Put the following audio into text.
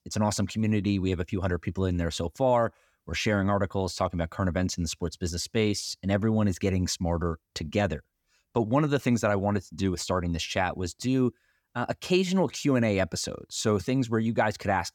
It's an awesome community. We have a few hundred people in there so far. We're sharing articles, talking about current events in the sports business space, and everyone is getting smarter together. But one of the things that I wanted to do with starting this chat was do uh, occasional q&a episodes so things where you guys could ask